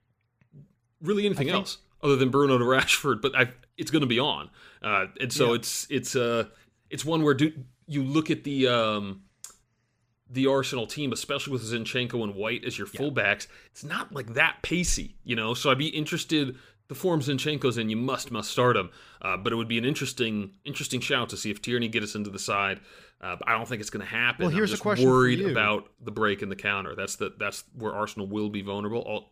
really anything think- else. Other than Bruno to Rashford, but I've, it's going to be on, uh, and so yeah. it's it's uh, it's one where do you look at the um, the Arsenal team, especially with Zinchenko and White as your fullbacks. Yeah. It's not like that pacey, you know. So I'd be interested the form Zinchenkos, in, you must must start him. Uh, but it would be an interesting interesting shout to see if Tierney gets us into the side. Uh, but I don't think it's going to happen. Well, here's I'm just a question: Worried about the break in the counter? That's the that's where Arsenal will be vulnerable, All,